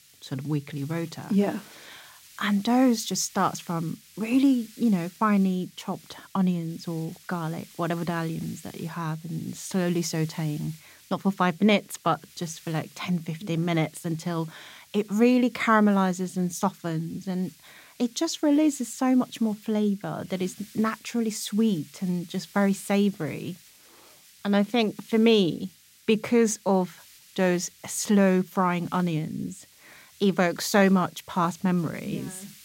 sort of weekly rotor. Yeah and those just starts from really you know finely chopped onions or garlic whatever alliums that you have and slowly sautéing not for 5 minutes but just for like 10 15 minutes until it really caramelizes and softens and it just releases so much more flavor that is naturally sweet and just very savory and i think for me because of those slow frying onions evokes so much past memories